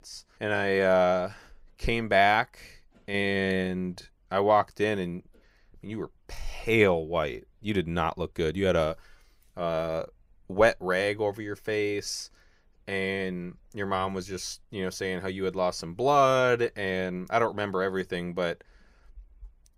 and i uh came back and i walked in and, and you were Pale white. You did not look good. You had a uh, wet rag over your face, and your mom was just, you know, saying how you had lost some blood. And I don't remember everything, but